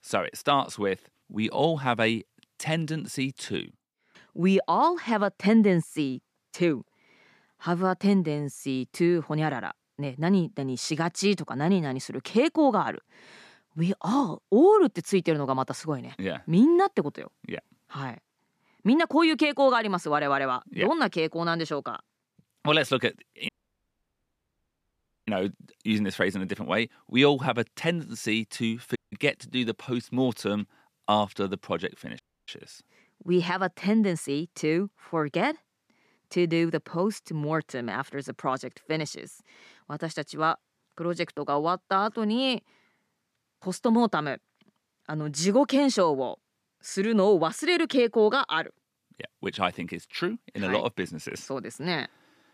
しょう何何ががちとか何何するる傾向あみんなこういう傾向があります我々は。Yeah. どんな傾向なんでしょうか Well, let's look at, you know, using this phrase in a different way. We all have a tendency to forget to do the post-mortem after the project finishes. We have a tendency to forget to do the post-mortem after the project finishes. Yeah, which I think is true in a lot of businesses.